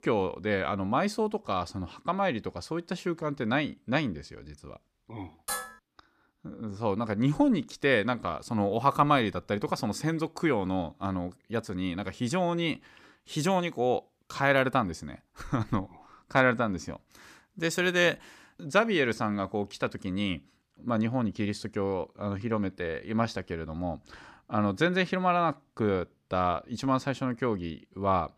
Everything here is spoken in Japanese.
教であの埋葬とかその墓参りとかそういった習慣ってない,ないんですよ、実は。そうなんか日本に来てなんかそのお墓参りだったりとかその専属供養の,あのやつに何か非常に非常にこう変えられたんですね 変えられたんですよでそれでザビエルさんがこう来た時に、まあ、日本にキリスト教を広めていましたけれどもあの全然広まらなかった一番最初の教義は